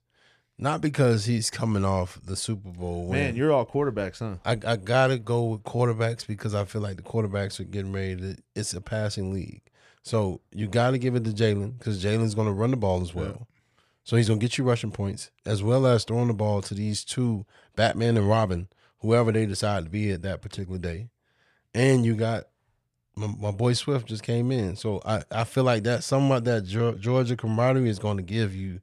Not because he's coming off the Super Bowl. Win. Man, you're all quarterbacks, huh? I, I got to go with quarterbacks because I feel like the quarterbacks are getting ready. To, it's a passing league. So you got to give it to Jalen because Jalen's going to run the ball as well. Yeah. So he's going to get you rushing points as well as throwing the ball to these two, Batman and Robin. Whoever they decide to be at that particular day, and you got my, my boy Swift just came in, so I, I feel like that somewhat that Georgia camaraderie is going to give you